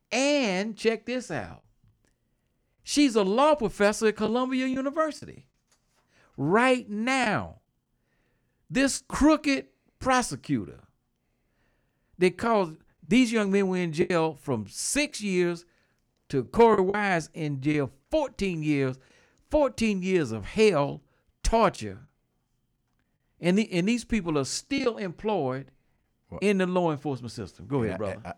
And check this out. She's a law professor at Columbia University. Right now, this crooked prosecutor that caused these young men were in jail from six years to Corey Wise in jail 14 years. 14 years of hell, torture, and the, and these people are still employed well, in the law enforcement system. Go ahead, I, brother.